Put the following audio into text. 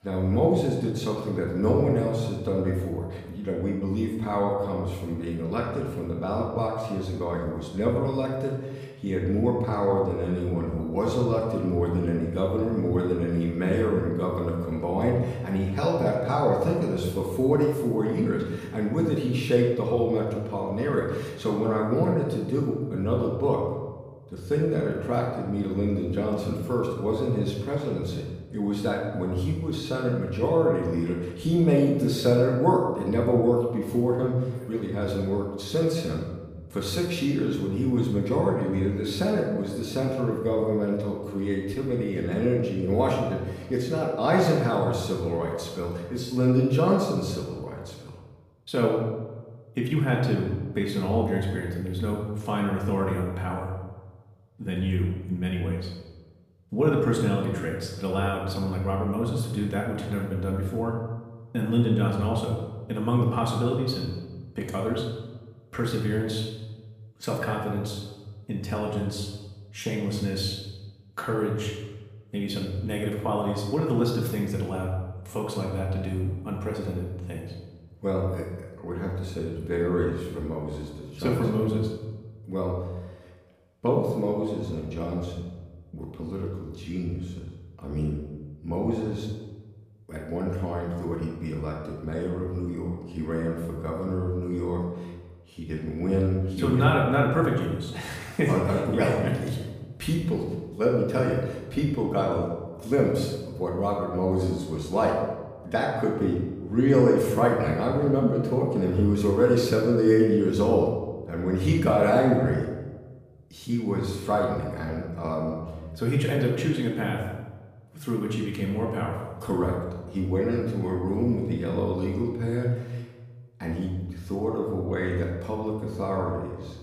Now Moses did something that no one else has done before. You know, we believe power comes from being elected from the ballot box. Here's a guy who was never elected. He had more power than anyone who was elected, more than any governor, more than any mayor and governor combined, and he held that power. Think of this for 44 years, and with it, he shaped the whole metropolitan area. So when I wanted to do another book. The thing that attracted me to Lyndon Johnson first wasn't his presidency. It was that when he was Senate majority leader, he made the Senate work. It never worked before him. Right. Really hasn't worked since him. For 6 years when he was majority leader the Senate was the center of governmental creativity and energy in Washington. It's not Eisenhower's civil rights bill, it's Lyndon Johnson's civil rights bill. So if you had to based on all of your experience and there's no finer authority on power than you in many ways. What are the personality traits that allowed someone like Robert Moses to do that which had never been done before, and Lyndon Johnson also? And among the possibilities, and pick others: perseverance, self-confidence, intelligence, shamelessness, courage. Maybe some negative qualities. What are the list of things that allowed folks like that to do unprecedented things? Well, it, I would have to say it varies from Moses to Johnson. So for Moses, well. Both Moses and Johnson were political geniuses. I mean, Moses at one time thought he'd be elected mayor of New York. He ran for governor of New York. He didn't win. He so, was, not, a, not a perfect genius. uh, uh, well, people, let me tell you, people got a glimpse of what Robert Moses was like. That could be really frightening. I remember talking to him. He was already 78 years old. And when he got angry, he was frightening and um, so he ch- ended up choosing a path through which he became more powerful correct he went into a room with a yellow legal pad and he thought of a way that public authorities